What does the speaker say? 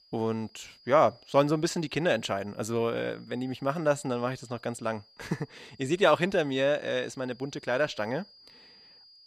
Und ja, sollen so ein bisschen die Kinder entscheiden. Also, äh, wenn die mich machen lassen, dann mache ich das noch ganz lang. Ihr seht ja auch hinter mir äh, ist meine bunte Kleiderstange.